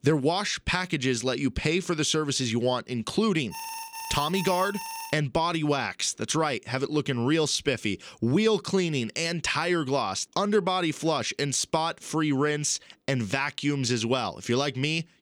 Their wash packages let you pay for the services you want, including Tommy Guard. And body wax. That's right. Have it looking real spiffy. Wheel cleaning and tire gloss, underbody flush and spot free rinse and vacuums as well. If you're like me,